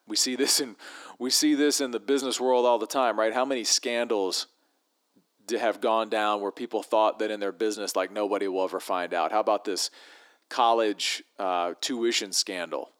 We see this, in, we see this in the business world all the time, right? How many scandals have gone down where people thought that in their business, like nobody will ever find out? How about this college uh, tuition scandal?